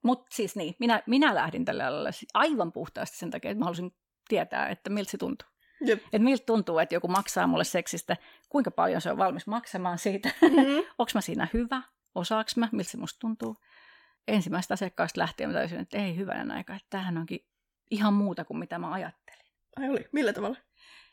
Mutta siis niin, minä, minä lähdin tällä alalla aivan puhtaasti sen takia, että mä halusin tietää, että miltä se tuntuu. Että miltä tuntuu, että joku maksaa mulle seksistä, kuinka paljon se on valmis maksamaan siitä. Mm-hmm. Onko siinä hyvä? Osaaks mä? Miltä se musta tuntuu? Ensimmäistä asiakkaasta lähtien mä täysin, että ei hyvänä aika, että tämähän onkin ihan muuta kuin mitä mä ajattelin. Ai oli, millä tavalla?